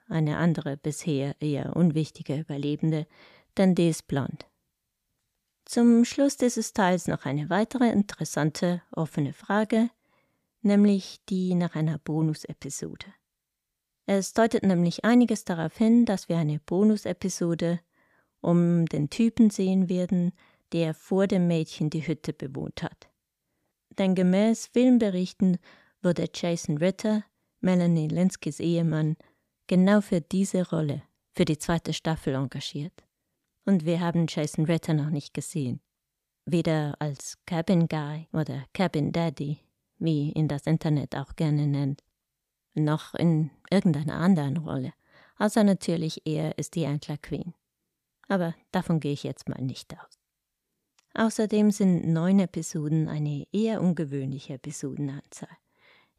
eine andere bisher eher unwichtige Überlebende, denn die ist blond. Zum Schluss dieses Teils noch eine weitere interessante, offene Frage, nämlich die nach einer Bonus-Episode. Es deutet nämlich einiges darauf hin, dass wir eine Bonus-Episode um den Typen sehen werden, der vor dem Mädchen die Hütte bewohnt hat. Denn gemäß Filmberichten wurde Jason Ritter, Melanie Linskys Ehemann, genau für diese Rolle, für die zweite Staffel engagiert und wir haben Jason Ritter noch nicht gesehen. Weder als Cabin Guy oder Cabin Daddy, wie ihn das Internet auch gerne nennt. Noch in irgendeiner anderen Rolle. Außer also natürlich eher ist die Angler Queen. Aber davon gehe ich jetzt mal nicht aus. Außerdem sind neun Episoden eine eher ungewöhnliche Episodenanzahl.